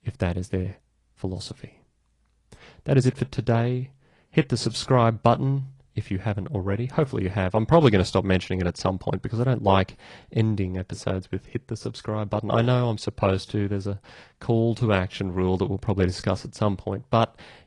if that is their philosophy. That is it for today. Hit the subscribe button. If you haven't already, hopefully you have. I'm probably going to stop mentioning it at some point because I don't like ending episodes with hit the subscribe button. I know I'm supposed to. There's a call to action rule that we'll probably discuss at some point, but